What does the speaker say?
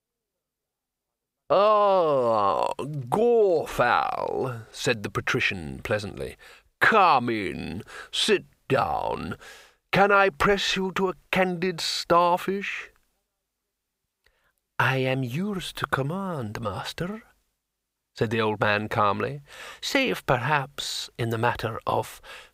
Oh, gore-foul, said the patrician pleasantly come in sit down can i press you to a candid starfish i am yours to command master said the old man calmly save perhaps in the matter of